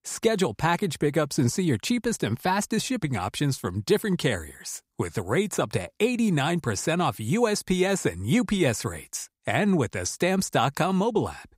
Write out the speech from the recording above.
Schedule package pickups and see your cheapest and fastest shipping options from different carriers with rates up to 89% off USPS and UPS rates. And with the stamps.com mobile app,